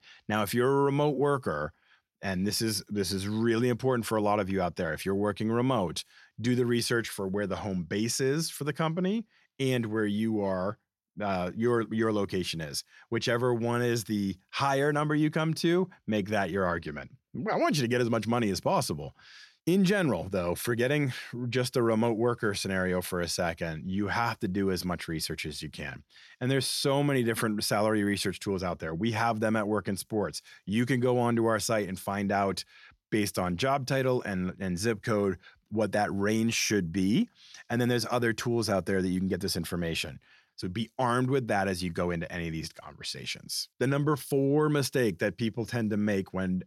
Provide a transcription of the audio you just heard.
now if you're a remote worker and this is this is really important for a lot of you out there if you're working remote do the research for where the home base is for the company and where you are, uh, your your location is. Whichever one is the higher number you come to, make that your argument. I want you to get as much money as possible. In general, though, forgetting just a remote worker scenario for a second, you have to do as much research as you can. And there's so many different salary research tools out there. We have them at work in sports. You can go onto our site and find out based on job title and, and zip code what that range should be and then there's other tools out there that you can get this information so be armed with that as you go into any of these conversations the number four mistake that people tend to make when